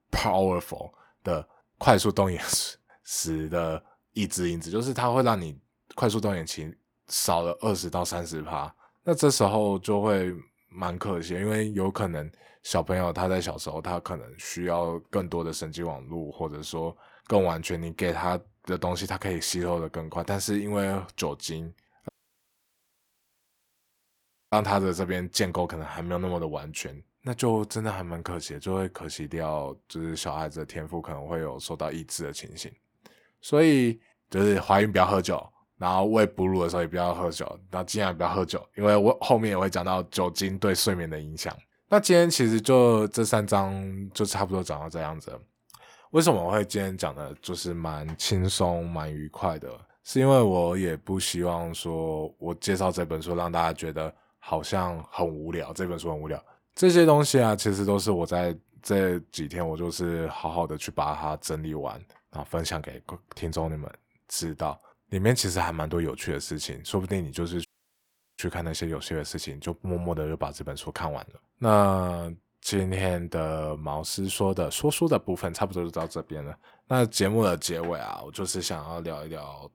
powerful 的快速动眼使的一制因子，就是它会让你快速动眼期少了二十到三十趴，那这时候就会蛮可惜，因为有可能小朋友他在小时候他可能需要更多的神经网络，或者说更完全，你给他。的东西，它可以吸收的更快，但是因为酒精让他的这边建构可能还没有那么的完全，那就真的还蛮可惜的，就会可惜掉，就是小孩子的天赋可能会有受到抑制的情形。所以就是怀孕不要喝酒，然后喂哺乳的时候也不要喝酒，然后尽量不要喝酒，因为我后面也会讲到酒精对睡眠的影响。那今天其实就这三章就差不多讲到这样子。为什么我会今天讲的，就是蛮轻松、蛮愉快的？是因为我也不希望说，我介绍这本书让大家觉得好像很无聊。这本书很无聊，这些东西啊，其实都是我在这几天，我就是好好的去把它整理完，然后分享给听众你们知道。里面其实还蛮多有趣的事情，说不定你就是去看那些有趣的事情，就默默的就把这本书看完了。那。今天的毛斯说的说书的部分差不多就到这边了。那节目的结尾啊，我就是想要聊一聊